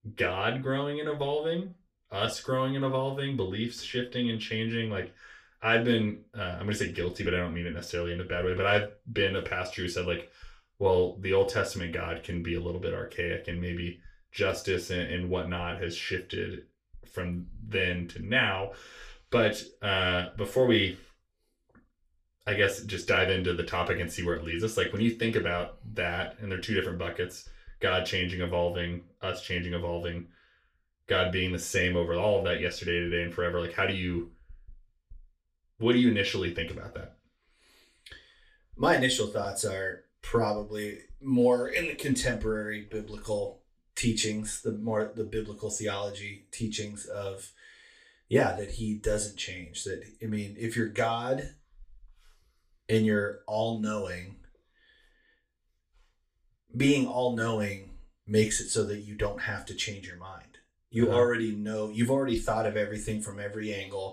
god growing and evolving us growing and evolving beliefs shifting and changing like i've been uh, i'm going to say guilty but i don't mean it necessarily in a bad way but i've been a pastor who said like well, the Old Testament God can be a little bit archaic and maybe justice and whatnot has shifted from then to now. But uh, before we, I guess, just dive into the topic and see where it leads us, like when you think about that, and they're two different buckets God changing, evolving, us changing, evolving, God being the same over all of that yesterday, today, and forever, like how do you, what do you initially think about that? My initial thoughts are, probably more in the contemporary biblical teachings the more the biblical theology teachings of yeah that he doesn't change that i mean if you're god and you're all knowing being all knowing makes it so that you don't have to change your mind you uh-huh. already know you've already thought of everything from every angle